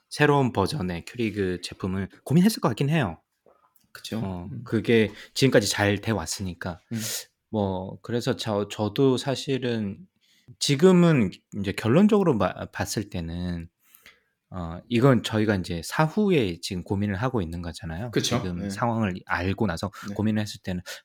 새로운 버전의 큐리그 제품을 고민했을 것 같긴 해요. 그죠. 어, 음. 그게 지금까지 잘돼 왔으니까. 음. 뭐, 그래서 저, 저도 사실은 지금은 이제 결론적으로 봤을 때는, 어 이건 저희가 이제 사후에 지금 고민을 하고 있는 거잖아요. 그렇죠? 지금 네. 상황을 알고 나서 네. 고민을 했을 때는